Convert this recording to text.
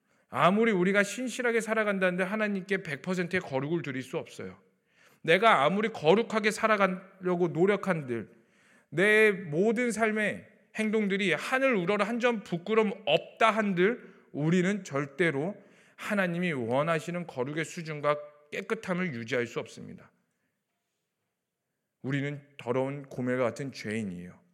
아무리 우리가 신실하게 살아간다는데 하나님께 100%의 거룩을 드릴 수 없어요. 내가 아무리 거룩하게 살아가려고 노력한들 내 모든 삶의 행동들이 하늘 우러러 한점 부끄럼 없다 한들 우리는 절대로. 하나님이 원하시는 거룩의 수준과 깨끗함을 유지할 수 없습니다. 우리는 더러운 고매 같은 죄인이에요.